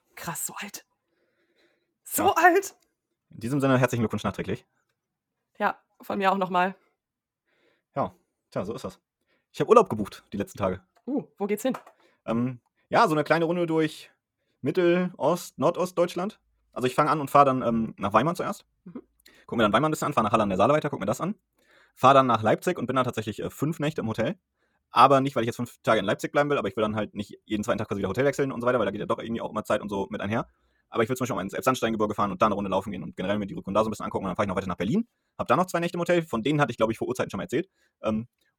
krass, so alt. So ja. alt! In diesem Sinne, herzlichen Glückwunsch nachträglich. Ja, von mir auch nochmal. Ja, tja, so ist das. Ich habe Urlaub gebucht die letzten Tage. Uh, wo geht's hin? Ähm, ja, so eine kleine Runde durch Mittel-Ost-, Nordostdeutschland. Also ich fange an und fahre dann ähm, nach Weimar zuerst. Mhm. guck mir dann Weimar ein bisschen an, fahre nach Halle an der Saale weiter, guck mir das an fahre dann nach Leipzig und bin da tatsächlich äh, fünf Nächte im Hotel. Aber nicht, weil ich jetzt fünf Tage in Leipzig bleiben will, aber ich will dann halt nicht jeden zweiten Tag quasi wieder Hotel wechseln und so weiter, weil da geht ja doch irgendwie auch immer Zeit und so mit einher. Aber ich will zum Beispiel um ins Elbsandsteingebirge fahren und da eine Runde laufen gehen und generell mir die Rücke und da so ein bisschen angucken und dann fahre ich noch weiter nach Berlin, habe da noch zwei Nächte im Hotel. Von denen hatte ich, glaube ich, vor Urzeiten schon mal erzählt. Ähm,